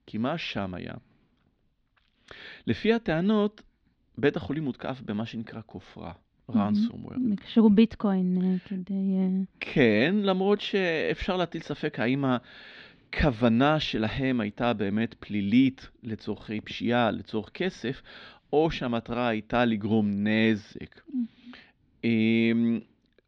כי מה שם היה? לפי הטענות, בית החולים מותקף במה שנקרא כופרה, ransomware. נקראו ביטקוין כדי... כן, למרות שאפשר להטיל ספק האם ה... הכוונה שלהם הייתה באמת פלילית לצורכי פשיעה, לצורך כסף, או שהמטרה הייתה לגרום נזק. Mm-hmm. Um,